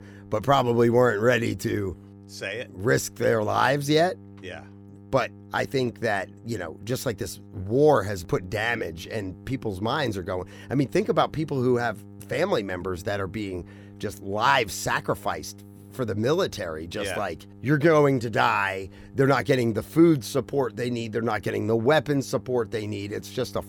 but probably weren't ready to say it, risk their lives yet. Yeah. But I think that you know, just like this war has put damage, and people's minds are going. I mean, think about people who have family members that are being just live sacrificed for the military. Just yeah. like you're going to die, they're not getting the food support they need. They're not getting the weapons support they need. It's just a